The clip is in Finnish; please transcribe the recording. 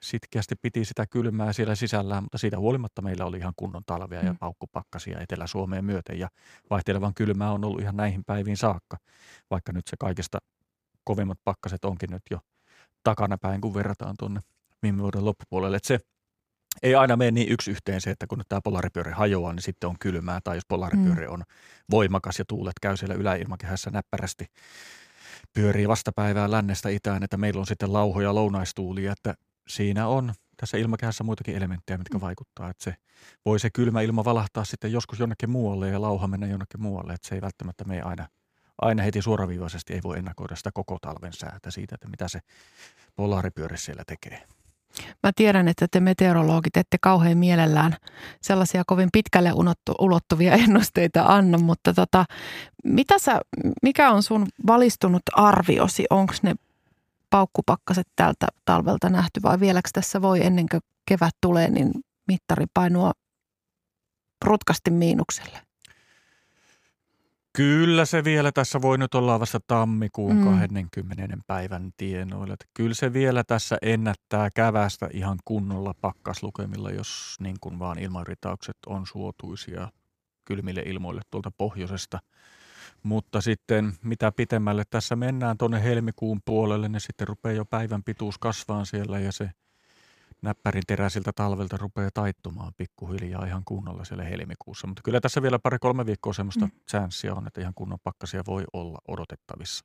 sitkeästi piti sitä kylmää siellä sisällään, mutta siitä huolimatta meillä oli ihan kunnon talvia mm. ja paukkupakkasia Etelä-Suomeen myöten ja vaihtelevan kylmää on ollut ihan näihin päiviin saakka, vaikka nyt se kaikista kovimmat pakkaset onkin nyt jo takanapäin, kun verrataan tuonne viime vuoden loppupuolelle, että se ei aina mene niin yksi yhteen se, että kun nyt tämä polaripyörä hajoaa, niin sitten on kylmää. Tai jos polaripyörä mm. on voimakas ja tuulet käy siellä yläilmakehässä näppärästi, pyörii vastapäivää lännestä itään, että meillä on sitten lauhoja lounaistuulia, että siinä on tässä ilmakehässä muitakin elementtejä, mitkä vaikuttaa, että se voi se kylmä ilma valahtaa sitten joskus jonnekin muualle ja lauha mennä jonnekin muualle, että se ei välttämättä me aina, aina, heti suoraviivaisesti ei voi ennakoida sitä koko talven säätä siitä, että mitä se polaaripyörä siellä tekee. Mä tiedän, että te meteorologit ette kauhean mielellään sellaisia kovin pitkälle unottu, ulottuvia ennusteita anna, mutta tota, mitä sä, mikä on sun valistunut arviosi? Onko ne paukkupakkaset tältä talvelta nähty vai vieläkö tässä voi ennen kuin kevät tulee, niin mittari painua rutkasti miinukselle? Kyllä se vielä tässä voi nyt olla vasta tammikuun mm. 20. päivän tienoilla. Että kyllä se vielä tässä ennättää kävästä ihan kunnolla pakkaslukemilla, jos niin kuin vaan ilmanritaukset on suotuisia kylmille ilmoille tuolta pohjoisesta. Mutta sitten mitä pitemmälle tässä mennään tuonne helmikuun puolelle, niin sitten rupeaa jo päivän pituus kasvaan siellä ja se Näppärin teräsiltä talvelta rupeaa taittumaan pikkuhiljaa ihan kunnolla siellä helmikuussa. Mutta kyllä tässä vielä pari-kolme viikkoa semmoista mm. chanssia on, että ihan kunnon pakkasia voi olla odotettavissa.